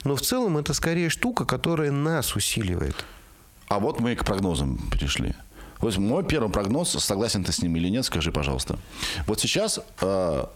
но в целом это скорее штука, которая нас усиливает. А вот мы и к прогнозам Прогноз. пришли. Вот мой первый прогноз: согласен ты с ним или нет, скажи, пожалуйста. Вот сейчас,